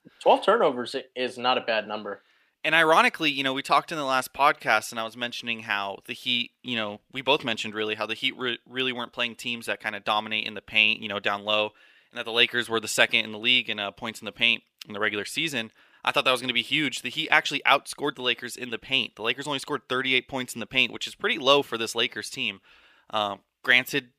12 turnovers is not a bad number. And ironically, you know, we talked in the last podcast and I was mentioning how the Heat, you know, we both mentioned really how the Heat re- really weren't playing teams that kind of dominate in the paint, you know, down low, and that the Lakers were the second in the league in uh, points in the paint in the regular season. I thought that was going to be huge. The Heat actually outscored the Lakers in the paint. The Lakers only scored 38 points in the paint, which is pretty low for this Lakers team. Um, Granted,